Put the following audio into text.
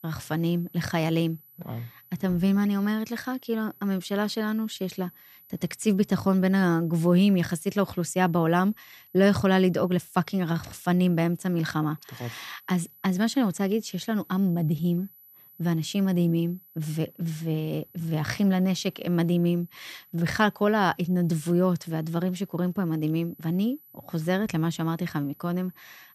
רחפנים לחיילים. וואי. אתה מבין מה אני אומרת לך? כאילו, הממשלה שלנו, שיש לה את התקציב ביטחון בין הגבוהים יחסית לאוכלוסייה בעולם, לא יכולה לדאוג לפאקינג רחפנים באמצע מלחמה. אז, אז, אז מה שאני רוצה להגיד, שיש לנו עם מדהים, ואנשים מדהימים, ו- ו- ואחים לנשק הם מדהימים, ובכלל, כל ההתנדבויות והדברים שקורים פה הם מדהימים. ואני חוזרת למה שאמרתי לך מקודם,